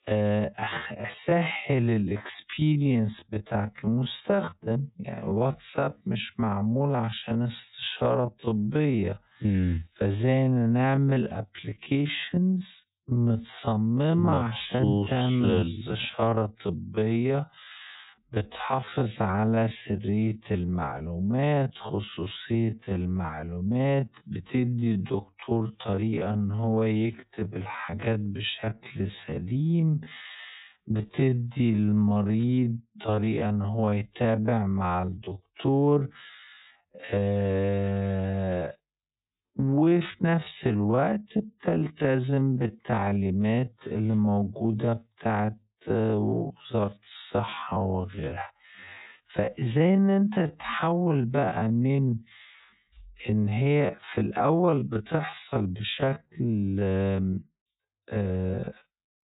اسهل الاكسبيرينس بتاعت المستخدم، يعني واتساب مش معمول عشان استشاره طبيه، م. فزينا نعمل ابلكيشنز متصممه عشان تعمل استشاره طبيه بتحافظ على سريه المعلومات، خصوصيه المعلومات، بتدي الدكتور طريقه ان هو يكتب الحاجات بشكل سليم، بتدي المريض طريقه ان هو يتابع مع الدكتور وفي نفس الوقت بتلتزم بالتعليمات اللي موجوده بتاعه وزاره الصحه وغيرها. فازاي ان انت تحول بقى من ان هي في الاول بتحصل بشكل